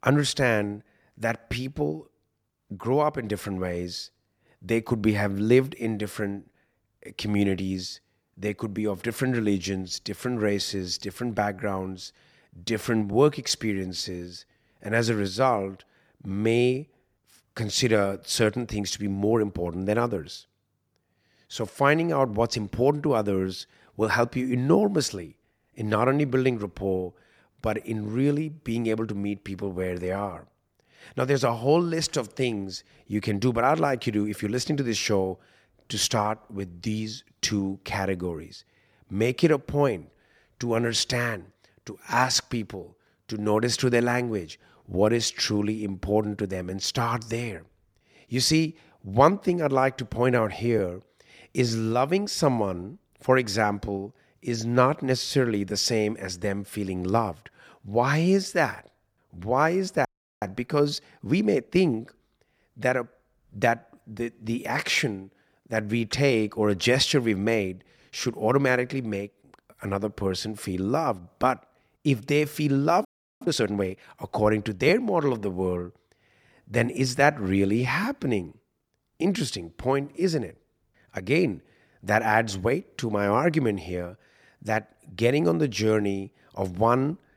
understand that people grow up in different ways they could be have lived in different communities they could be of different religions different races different backgrounds different work experiences and as a result may consider certain things to be more important than others so finding out what's important to others will help you enormously in not only building rapport but in really being able to meet people where they are. Now, there's a whole list of things you can do, but I'd like you to, if you're listening to this show, to start with these two categories. Make it a point to understand, to ask people, to notice through their language what is truly important to them and start there. You see, one thing I'd like to point out here is loving someone, for example is not necessarily the same as them feeling loved. Why is that? Why is that? Because we may think that a, that the, the action that we take or a gesture we've made should automatically make another person feel loved. But if they feel loved a certain way, according to their model of the world, then is that really happening? Interesting point, isn't it? Again, that adds weight to my argument here that getting on the journey of one